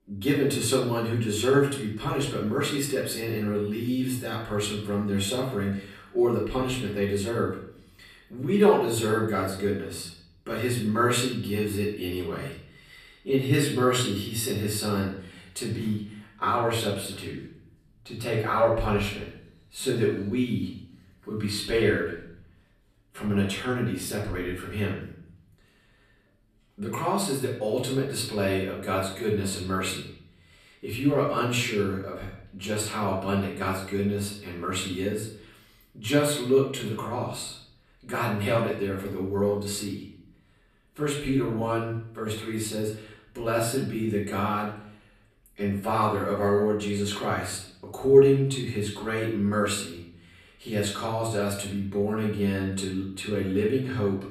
given to someone who deserves to be punished but mercy steps in and relieves that person from their suffering or the punishment they deserve we don't deserve god's goodness but his mercy gives it anyway in his mercy he sent his son to be our substitute to take our punishment so that we would be spared from an eternity separated from him the cross is the ultimate display of god's goodness and mercy if you are unsure of just how abundant god's goodness and mercy is just look to the cross god held it there for the world to see. first peter one verse three says blessed be the god and father of our lord jesus christ according to his great mercy he has caused us to be born again to, to a living hope.